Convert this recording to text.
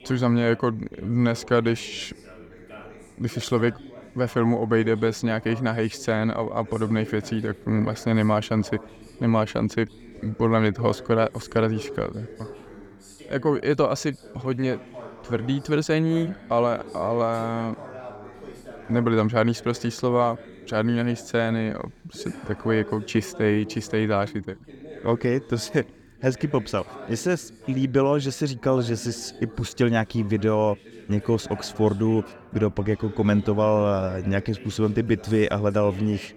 Což za mě jako dneska, když, když se člověk ve filmu obejde bez nějakých nahých scén a, a, podobných věcí, tak vlastně nemá šanci, nemá šanci podle mě toho Oscara, získat jako je to asi hodně tvrdý tvrzení, ale, ale nebyly tam žádný zprostý slova, žádný jiné scény, takový jako čistý, čistý zážitek. OK, to si hezky popsal. Mně se líbilo, že jsi říkal, že jsi i pustil nějaký video někoho z Oxfordu, kdo pak jako komentoval nějakým způsobem ty bitvy a hledal v nich